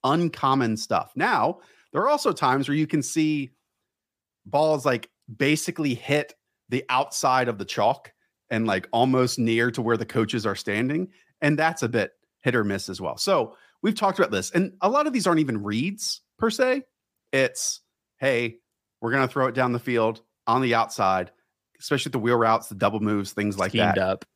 Uncommon stuff. Now, there are also times where you can see balls like basically hit the outside of the chalk and like almost near to where the coaches are standing. And that's a bit hit or miss as well. So we've talked about this, and a lot of these aren't even reads per se. It's, hey, we're going to throw it down the field on the outside, especially with the wheel routes, the double moves, things Schemed like that. Up.